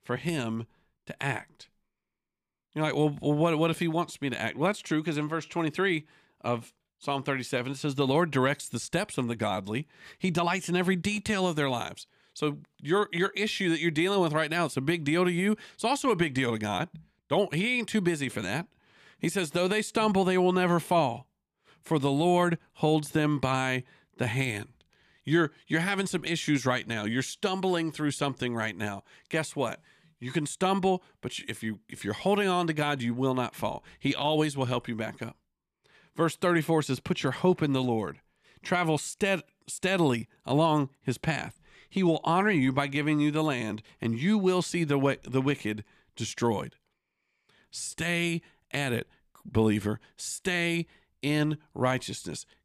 for him to act you're like well what if he wants me to act well that's true because in verse 23 of psalm 37 it says the lord directs the steps of the godly he delights in every detail of their lives so your your issue that you're dealing with right now it's a big deal to you it's also a big deal to god don't he ain't too busy for that he says though they stumble they will never fall for the lord holds them by the hand You're you're having some issues right now you're stumbling through something right now guess what you can stumble, but if you if you're holding on to God, you will not fall. He always will help you back up. Verse 34 says, "Put your hope in the Lord. Travel stead, steadily along his path. He will honor you by giving you the land, and you will see the the wicked destroyed." Stay at it, believer. Stay in righteousness.